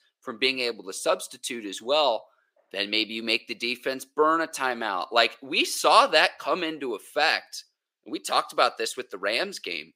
from being able to substitute as well then maybe you make the defense burn a timeout like we saw that come into effect we talked about this with the rams game